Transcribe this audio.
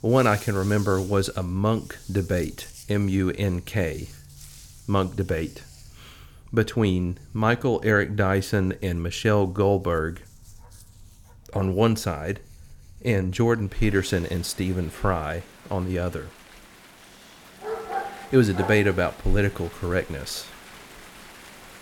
One I can remember was a monk debate, M U N K, monk debate, between Michael Eric Dyson and Michelle Goldberg on one side. And Jordan Peterson and Stephen Fry on the other. It was a debate about political correctness.